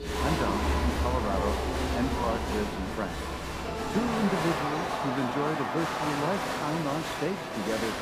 I'm Doc in Colorado, and Clark lives in France. Two individuals who've enjoyed a virtual lifetime on stage together,